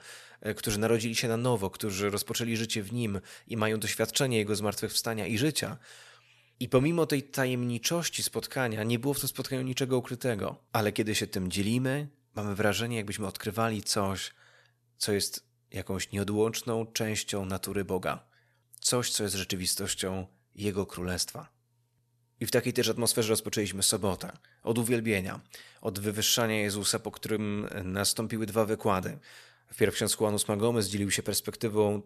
którzy narodzili się na nowo, którzy rozpoczęli życie w nim i mają doświadczenie jego zmartwychwstania i życia. I pomimo tej tajemniczości spotkania, nie było w tym spotkaniu niczego ukrytego. Ale kiedy się tym dzielimy, mamy wrażenie, jakbyśmy odkrywali coś, co jest jakąś nieodłączną częścią natury Boga, coś, co jest rzeczywistością Jego Królestwa. I w takiej też atmosferze rozpoczęliśmy sobotę od uwielbienia, od wywyższania Jezusa, po którym nastąpiły dwa wykłady. W pierwszym księstwie Anus Magomy zdzielił się perspektywą